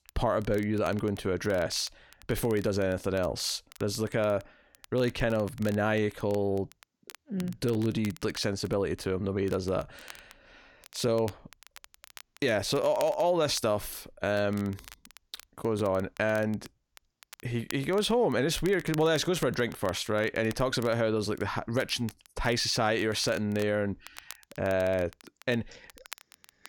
part about you that I'm going to address before he does anything else. There's like a really kind of maniacal, mm. deluded, like sensibility to him the way he does that. So, yeah, so all, all this stuff um goes on, and he, he goes home. and It's weird because, well, he goes for a drink first, right? And he talks about how those, like the rich and high society are sitting there, and uh, and